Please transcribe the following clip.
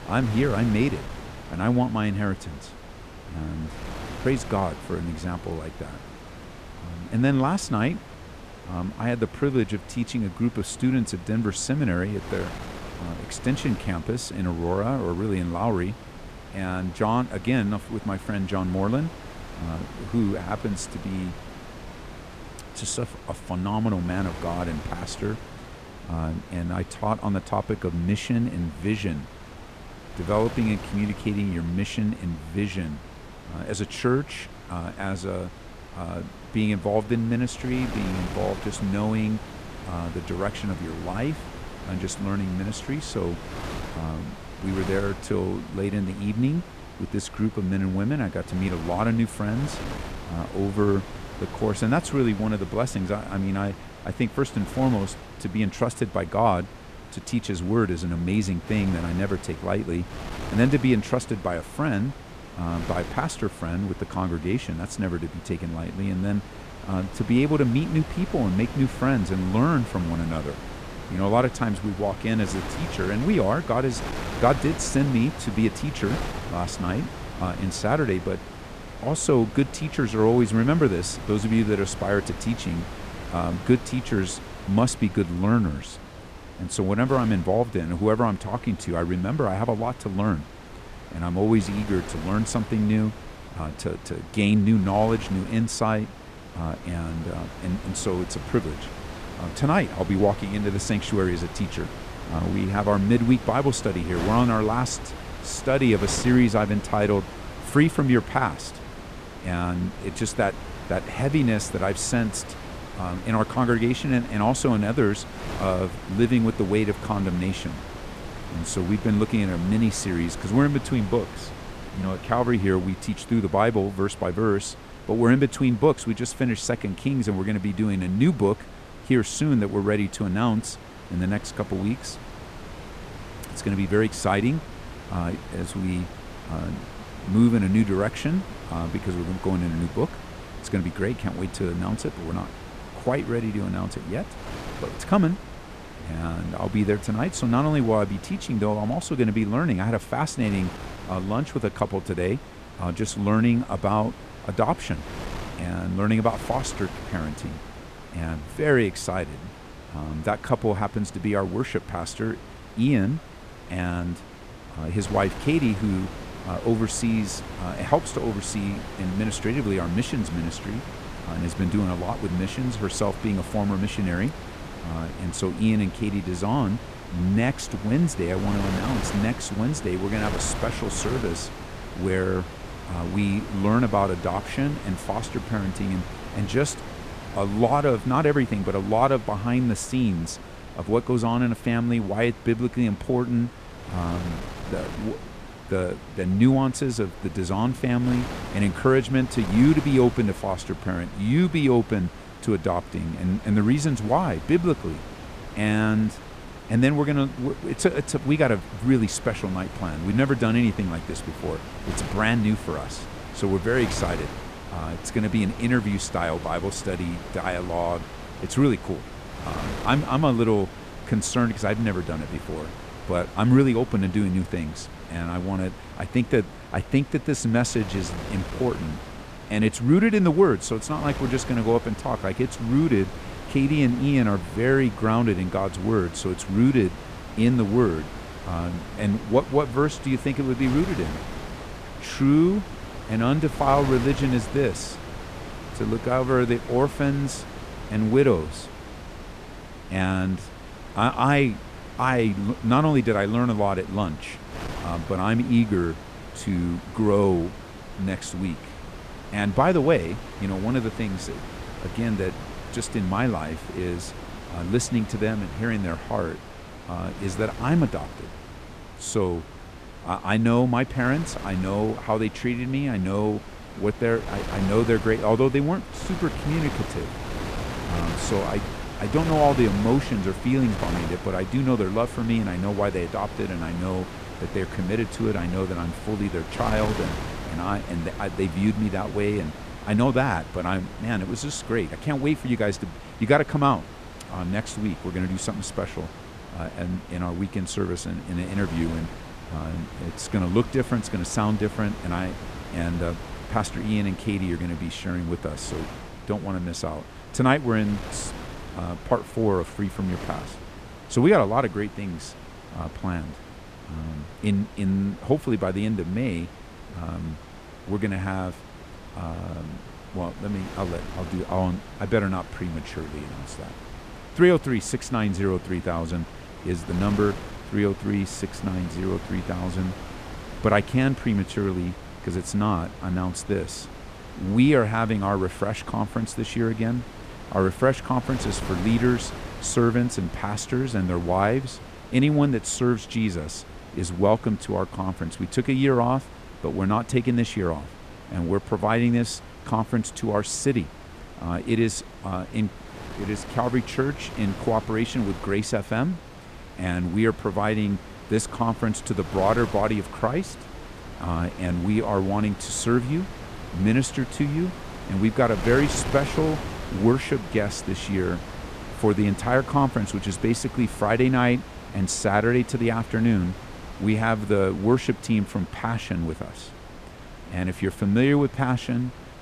I'm here. I made it." And I want my inheritance. And praise God for an example like that. Um, and then last night, um, I had the privilege of teaching a group of students at Denver Seminary at their uh, extension campus in Aurora, or really in Lowry. And John, again, with my friend John Moreland, uh, who happens to be just a phenomenal man of God and pastor. Uh, and I taught on the topic of mission and vision developing and communicating your mission and vision uh, as a church uh, as a uh, being involved in ministry being involved just knowing uh, the direction of your life and just learning ministry so um, we were there till late in the evening with this group of men and women i got to meet a lot of new friends uh, over the course and that's really one of the blessings I, I mean i i think first and foremost to be entrusted by god to teach his word is an amazing thing that i never take lightly and then to be entrusted by a friend um, by a pastor friend with the congregation that's never to be taken lightly and then uh, to be able to meet new people and make new friends and learn from one another you know a lot of times we walk in as a teacher and we are god is god did send me to be a teacher last night uh, in saturday but also good teachers are always remember this those of you that aspire to teaching um, good teachers must be good learners and so, whenever I'm involved in whoever I'm talking to, I remember I have a lot to learn, and I'm always eager to learn something new, uh, to to gain new knowledge, new insight, uh, and uh, and and so it's a privilege. Uh, tonight, I'll be walking into the sanctuary as a teacher. Uh, we have our midweek Bible study here. We're on our last study of a series I've entitled "Free from Your Past," and it's just that that heaviness that I've sensed. Um, in our congregation and, and also in others of living with the weight of condemnation. and so we've been looking at a mini-series because we're in between books. you know, at calvary here we teach through the bible verse by verse, but we're in between books. we just finished second kings and we're going to be doing a new book here soon that we're ready to announce in the next couple weeks. it's going to be very exciting uh, as we uh, move in a new direction uh, because we're going in a new book. it's going to be great. can't wait to announce it, but we're not quite ready to announce it yet but it's coming and i'll be there tonight so not only will i be teaching though i'm also going to be learning i had a fascinating uh, lunch with a couple today uh, just learning about adoption and learning about foster parenting and I'm very excited um, that couple happens to be our worship pastor ian and uh, his wife katie who uh, Oversees, uh, helps to oversee administratively our missions ministry, uh, and has been doing a lot with missions herself, being a former missionary. Uh, and so, Ian and Katie is next Wednesday. I want to announce next Wednesday we're going to have a special service where uh, we learn about adoption and foster parenting and and just a lot of not everything, but a lot of behind the scenes of what goes on in a family, why it's biblically important. Um, the w- the, the nuances of the Deson family and encouragement to you to be open to foster parent you be open to adopting and, and the reasons why biblically and and then we're going it's to it's we got a really special night planned we've never done anything like this before it's brand new for us so we're very excited uh, it's going to be an interview style bible study dialogue it's really cool um, i'm i'm a little concerned because i've never done it before but I'm really open to doing new things, and I want to. I think that I think that this message is important, and it's rooted in the word. So it's not like we're just going to go up and talk. Like it's rooted. Katie and Ian are very grounded in God's word, so it's rooted in the word. Um, and what what verse do you think it would be rooted in? True and undefiled religion is this: to look over the orphans and widows. And I I i not only did i learn a lot at lunch um, but i'm eager to grow next week and by the way you know one of the things that, again that just in my life is uh, listening to them and hearing their heart uh, is that i'm adopted so uh, i know my parents i know how they treated me i know what they're i, I know they're great although they weren't super communicative um, so i I don't know all the emotions or feelings behind it, but I do know their love for me, and I know why they adopted, and I know that they're committed to it. I know that I'm fully their child, and and I and I, they viewed me that way, and I know that. But I'm man, it was just great. I can't wait for you guys to. You got to come out uh, next week. We're going to do something special, and uh, in, in our weekend service, and in, in an interview, and, uh, and it's going to look different. It's going to sound different. And I and uh, Pastor Ian and Katie are going to be sharing with us. So don't want to miss out tonight. We're in. Uh, part four of Free from Your Past. So we got a lot of great things uh, planned. Um, in, in Hopefully by the end of May, um, we're going to have. Uh, well, let me, I'll let, I'll do, I'll, I better not prematurely announce that. 303 690 is the number, 303 But I can prematurely, because it's not, announce this. We are having our refresh conference this year again. Our refresh conference is for leaders, servants, and pastors, and their wives. Anyone that serves Jesus is welcome to our conference. We took a year off, but we're not taking this year off, and we're providing this conference to our city. Uh, it is uh, in it is Calvary Church in cooperation with Grace FM, and we are providing this conference to the broader body of Christ. Uh, and we are wanting to serve you, minister to you, and we've got a very special worship guest this year for the entire conference which is basically friday night and saturday to the afternoon we have the worship team from passion with us and if you're familiar with passion